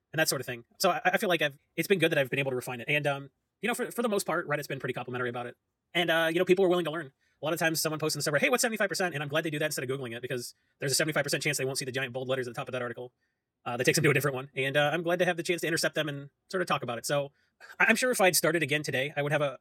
and that sort of thing. So I, I feel like I've it's been good that I've been able to refine it. And um, you know for for the most part Reddit's been pretty complimentary about it. And uh, you know people are willing to learn. A lot of times someone posts in the subreddit, "Hey, what's seventy five percent?" and I'm glad they do that instead of googling it because. There's a 75% chance they won't see the giant bold letters at the top of that article uh, that takes them to a different one. And uh, I'm glad to have the chance to intercept them and sort of talk about it. So I- I'm sure if I'd started again today, I would have a-,